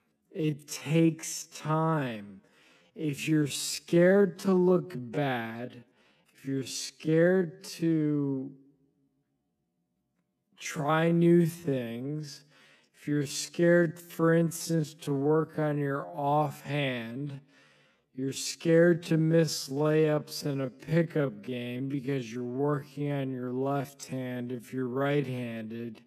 It takes time. If you're scared to look bad, if you're scared to try new things, if you're scared, for instance, to work on your offhand, you're scared to miss layups in a pickup game because you're working on your left hand, if you're right handed,